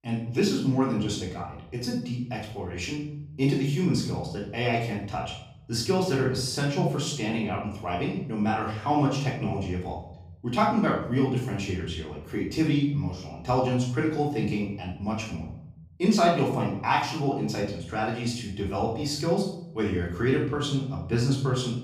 And this is more than just a guide. It's a deep exploration into the human skills that AI can't touch, the skills that are essential for standing out and thriving, no matter how much technology evolved. We're talking about real differentiators here, like creativity, emotional intelligence, critical thinking, and much more. Inside, you'll find actionable insights and strategies to develop these skills, whether you're a creative person, a business person,